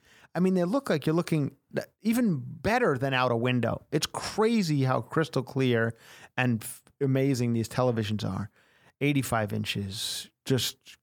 I mean, they look like you're looking even better than out a window. It's crazy how crystal clear and f- amazing these televisions are 85 inches, just,